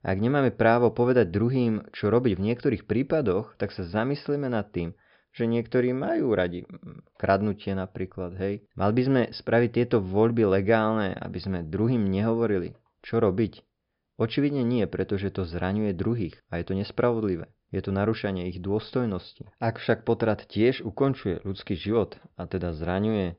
Ak nemáme právo povedať druhým, čo robiť v niektorých prípadoch, tak sa zamyslíme nad tým, že niektorí majú radi kradnutie napríklad, hej. Mal by sme spraviť tieto voľby legálne, aby sme druhým nehovorili, čo robiť. Očividne nie, pretože to zraňuje druhých a je to nespravodlivé. Je to narušanie ich dôstojnosti. Ak však potrat tiež ukončuje ľudský život a teda zraňuje